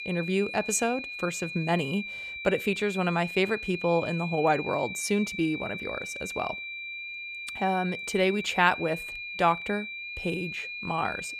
interview episode, first of many, but it features one of my favorite people in the whole wide world, soon to be one of yours as well. Um, Today we chat with Doctor Paige Mars.